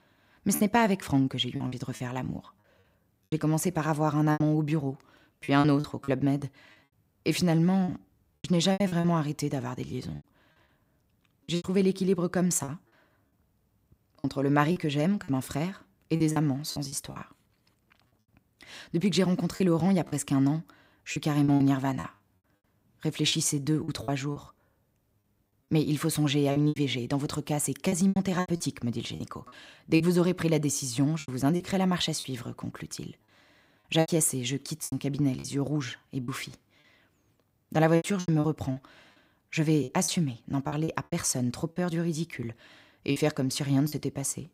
Mais ce n'est pas avec Franck que j'ai eu envie de refaire l'amour. J'ai commencé par avoir un amant au bureau, puis un autre au Club Med. Et finalement, je n'ai jamais vraiment arrêté d'avoir des liaisons. J'ai trouvé l'équilibre comme ça, entre le mari que j'aime comme un frère et des amants sans histoire. Depuis que j'ai rencontré Laurent il y a presque un an, je suis carrément au nirvana. Réfléchissez deux ou trois jours. Mais il faut songer à une IVG. Dans votre cas, c'est quasiment thérapeutique, me dit le gynéco. « Dès que vous aurez pris la décision, je vous indiquerai la marche à suivre, conclut-il. J'acquiesce et je quitte son cabinet, les yeux rouges et bouffis. Dans la voiture, je me reprends. Je vais assumer, n'en parler à personne, trop peur du ridicule, et faire comme si rien ne s'était passé.